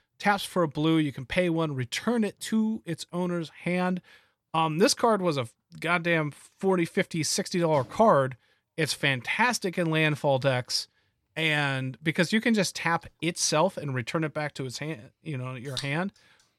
taps for a blue you can pay one return it to its owner's hand um this card was a goddamn 40 50 60 dollar card it's fantastic in landfall decks and because you can just tap itself and return it back to its hand you know your hand